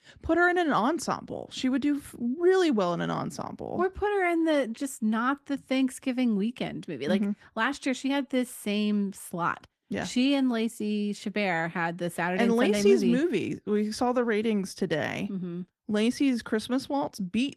Put her in an ensemble, she would do f- really well in an ensemble or put her in the just not the Thanksgiving weekend movie, mm-hmm. like last year she had this same slot, yeah she and Lacey Chabert had the Saturday and, and Lacey's movie. movie. we saw the ratings today. Mm-hmm. Lacey's Christmas waltz beat